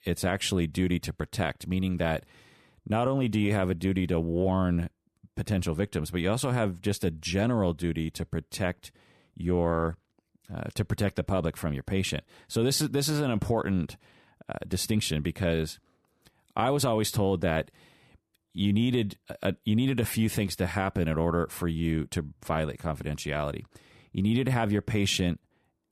it's actually duty to protect meaning that not only do you have a duty to warn potential victims but you also have just a general duty to protect your uh, to protect the public from your patient so this is this is an important uh, distinction because i was always told that you needed a, you needed a few things to happen in order for you to violate confidentiality you needed to have your patient